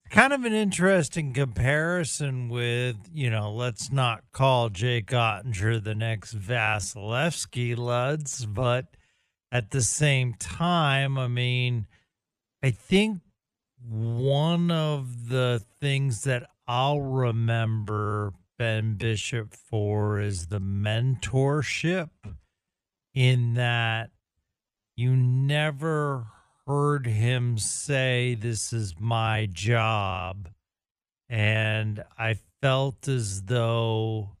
kind of an interesting comparison with, you know, let's not call Jake Ottinger the next Vasilevsky, Luds. But at the same time, I mean, I think one of the things that I'll remember Ben Bishop for is the mentorship, in that you never heard him say, This is my job. And I felt as though